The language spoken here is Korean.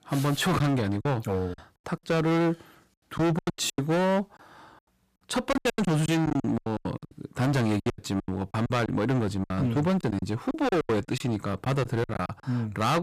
한번 치고 간게 아니고 오. 탁자를 두번 치고 첫 번째는 조수진 뭐 단장 얘기였지만 뭐 반발 뭐 이런 거지만 음. 두 번째는 이제 후보의 뜻이니까